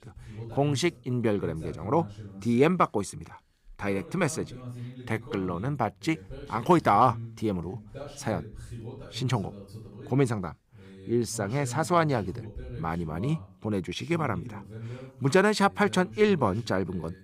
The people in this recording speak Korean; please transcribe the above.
공식 인별그램 계정으로 DM 받고 있습니다. 다이렉트 메시지 댓글로는 받지 않고 있다. DM으로 사연, 신청곡, 고민상담 일상의 사소한 이야기들 많이 많이 보내주시기 바랍니다. 문자는 샷 8001번 짧은 건